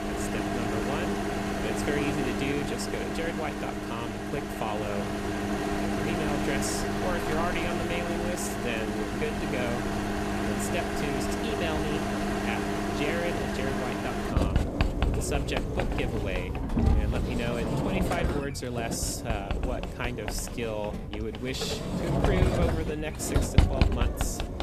that's step number one and it's very easy to do just go to jaredwhite.com and click follow and put in your email address or if you're already on the mailing list then you're good to go and then step two is to email me at jared at jaredwhite.com with the subject book giveaway and let me know in 25 words or less uh, what kind of skill you would wish to improve over the next six to 12 months.